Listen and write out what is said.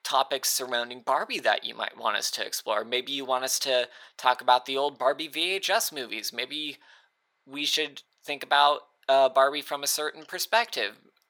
topics surrounding Barbie that you might want us to explore. Maybe you want us to talk about the old Barbie VHS movies. Maybe we should Think about uh, Barbie from a certain perspective,